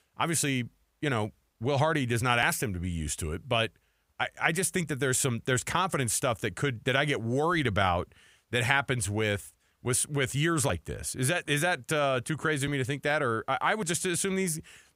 obviously you know will hardy does not ask them to be used to it but I just think that there's some there's confidence stuff that could that I get worried about that happens with with with years like this. Is that is that uh, too crazy of me to think that, or I, I would just assume these